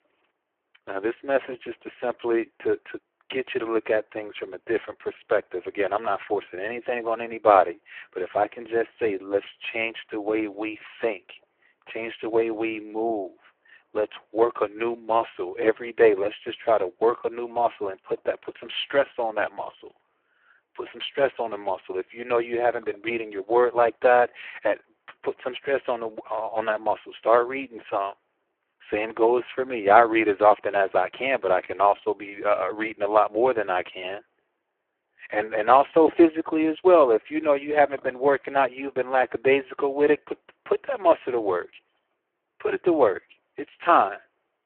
Now this message just to simply to to get you to look at things from a different perspective again i'm not forcing anything on anybody but if i can just say let's change the way we think change the way we move let's work a new muscle every day let's just try to work a new muscle and put that put some stress on that muscle put some stress on the muscle if you know you haven't been reading your word like that and put some stress on the, on that muscle start reading some same goes for me. I read as often as I can, but I can also be uh, reading a lot more than I can, and and also physically as well. If you know you haven't been working out, you've been lackadaisical with it. Put put that muscle to work. Put it to work. It's time.